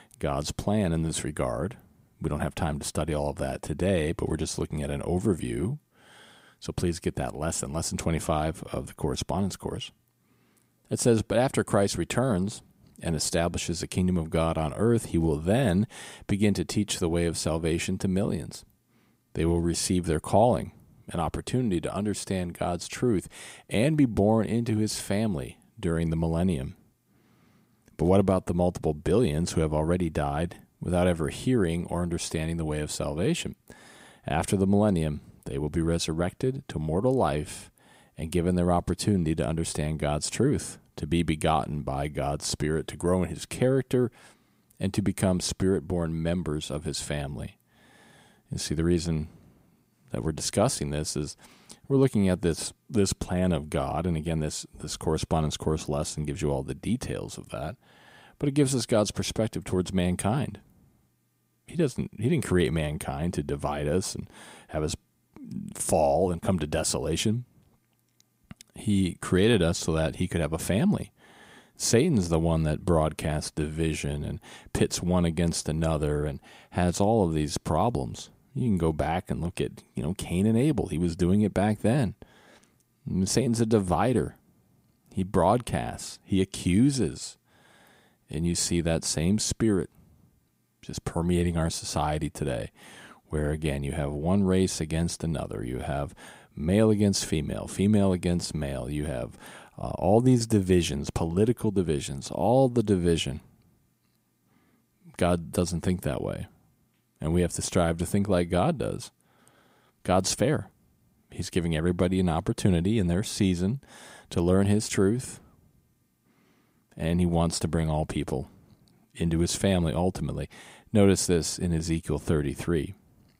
God's plan in this regard. We don't have time to study all of that today, but we're just looking at an overview. So please get that lesson, lesson twenty-five of the Correspondence Course. It says, but after Christ returns and establishes the kingdom of God on earth, he will then begin to teach the way of salvation to millions. They will receive their calling, an opportunity to understand God's truth, and be born into his family during the millennium. But what about the multiple billions who have already died without ever hearing or understanding the way of salvation? After the millennium, they will be resurrected to mortal life and given their opportunity to understand god's truth to be begotten by god's spirit to grow in his character and to become spirit-born members of his family you see the reason that we're discussing this is we're looking at this, this plan of god and again this, this correspondence course lesson gives you all the details of that but it gives us god's perspective towards mankind he doesn't he didn't create mankind to divide us and have us fall and come to desolation he created us so that he could have a family. Satan's the one that broadcasts division and pits one against another and has all of these problems. You can go back and look at, you know, Cain and Abel. He was doing it back then. And Satan's a divider. He broadcasts, he accuses. And you see that same spirit just permeating our society today where again you have one race against another. You have Male against female, female against male. You have uh, all these divisions, political divisions, all the division. God doesn't think that way. And we have to strive to think like God does. God's fair. He's giving everybody an opportunity in their season to learn His truth. And He wants to bring all people into His family ultimately. Notice this in Ezekiel 33.